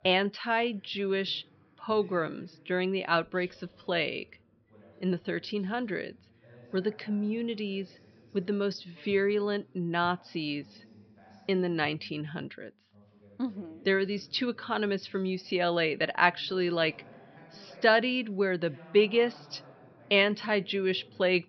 anti Jewish pogroms during the outbreaks of plague in the 1300s were the communities with the most virulent Nazis? In the 1900s mm-hmm. there are these two economists from ucla that actually like studied where the biggest anti-jewish plague